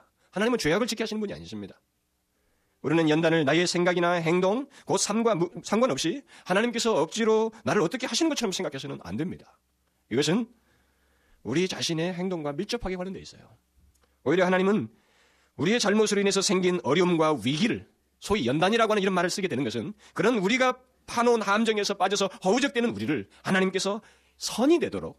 하나님은 죄악을 지켜하시는 분이 아니십니다. 우리는 연단을 나의 생각이나 행동, 곧그 삶과 무, 상관없이 하나님께서 억지로 나를 어떻게 하시는 것처럼 생각해서는 안 됩니다. 이것은 우리 자신의 행동과 밀접하게 관련되어 있어요. 오히려 하나님은 우리의 잘못으로 인해서 생긴 어려움과 위기를 소위 연단이라고 하는 이런 말을 쓰게 되는 것은 그런 우리가 파놓은 함정에서 빠져서 허우적대는 우리를 하나님께서 선이 되도록